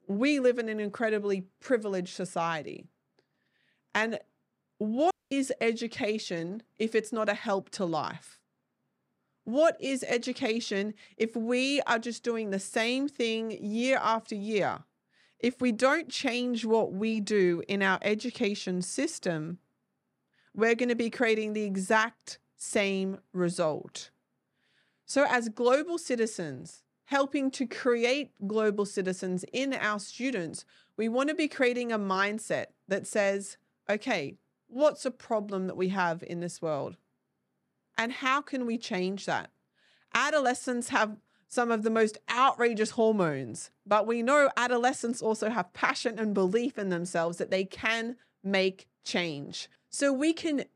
we live in an incredibly privileged society. And what is education if it's not a help to life? What is education if we are just doing the same thing year after year? If we don't change what we do in our education system, we're going to be creating the exact same result. So, as global citizens, helping to create global citizens in our students, we want to be creating a mindset that says, okay, what's a problem that we have in this world? And how can we change that? Adolescents have some of the most outrageous hormones, but we know adolescents also have passion and belief in themselves that they can make change. So, we can